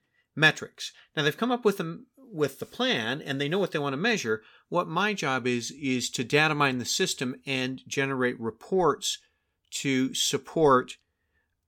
metrics. Now they've come up with them with the plan and they know what they want to measure. What my job is, is to data mine the system and generate reports to support